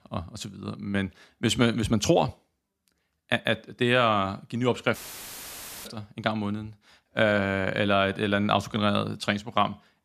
og, og, så videre, men hvis man, hvis man tror, at det er at give nye opskrifter en gang om måneden, eller et eller andet autogenereret træningsprogram,